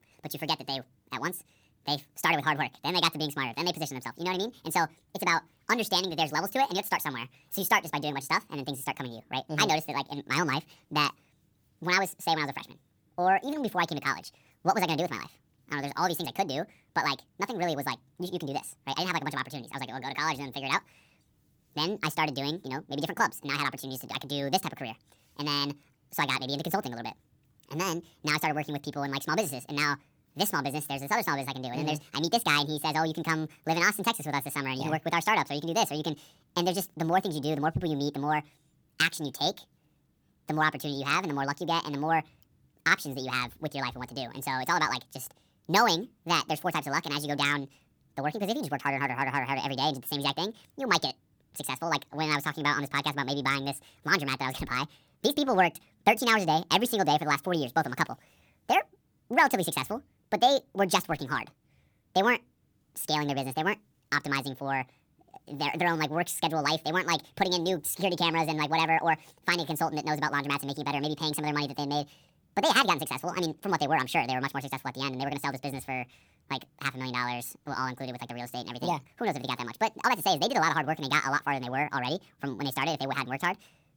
But you forget that they, at once, they started with hard work. Then they got to being smarter. Then they positioned themselves. You know what I mean? And so it's about understanding that there's levels to it and you have to start somewhere so you start just by doing a bunch of stuff and then things start coming to you right mm-hmm. i noticed that like in my own life that when i was say when i was a freshman or even before i came to college what was i going to do with my life i don't know there's all these things i could do but like nothing really was like you you can do this right i didn't have like a bunch of opportunities i was like well go to college and then figure it out then i started doing you know maybe different clubs and now i had opportunities to do i could do this type of career and then so, I got maybe into consulting a little bit. And then now I started working with people in like small businesses. And now, this small business, there's this other small business I can do. And mm-hmm. then there's, I meet this guy, and he says, Oh, you can come live in Austin, Texas with us this summer, and you yeah. can work with our startups, or you can do this, or you can. And there's just the more things you do, the more people you meet, the more action you take, the more opportunity you have, and the more luck you get, and the more. Options that you have with your life and what to do. And so it's all about like just knowing that there's four types of luck. And as you go down the working, because if you just worked harder and harder, harder, harder, harder every day and did the same exact thing, you might get successful. Like when I was talking about on this podcast about maybe buying this laundromat that I was going to buy, these people worked 13 hours a day, every single day for the last 40 years, both of them, a couple. They're relatively successful, but they were just working hard. They weren't scaling their business. They weren't optimizing for their their own like work schedule life. They weren't like putting in new security cameras and like whatever or finding a consultant that knows about laundromats and making it better and maybe paying some of their money that they had made. But they had gotten successful. I mean, from what they were, I'm sure they were much more successful at the end and they were gonna sell this business for like Half a million dollars, all included with like the real estate and everything. Yeah. Who knows if they got that much? But all that to say is they did a lot of hard work and they got a lot farther than they were already from when they started if they hadn't worked hard.